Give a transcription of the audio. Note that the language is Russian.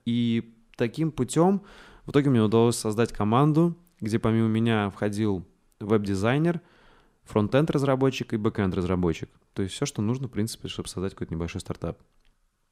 И таким путем в итоге мне удалось создать команду, где помимо меня входил веб-дизайнер, фронт-энд разработчик и бэк-энд разработчик. То есть все, что нужно, в принципе, чтобы создать какой-то небольшой стартап.